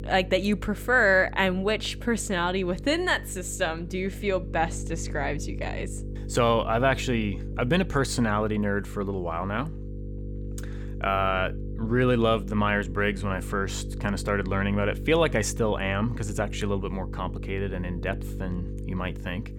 like that you prefer and which personality within that system do you feel best describes you guys so i've actually i've been a personality nerd for a little while now uh, really loved the Myers Briggs when I first kind of started learning about it. Feel like I still am because it's actually a little bit more complicated and in depth than you might think.